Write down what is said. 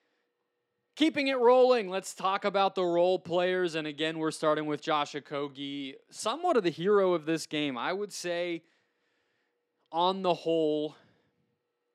Keeping it rolling. Let's talk about the role players, and again, we're starting with Josh Okogie, somewhat of the hero of this game, I would say. On the whole,